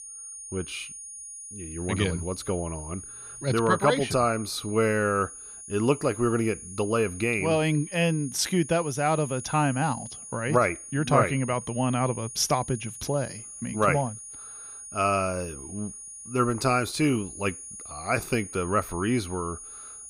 which you know, you're wondering Again, like, what's going on. Red's there were a couple times where it looked like we were going to get delay of game. Well, and, and Scoot, that was out of a timeout, right? Right. You're talking right. about the one out of a stoppage of play. I mean, right. Come on. Uh, w- there have been times too, like I think the referees were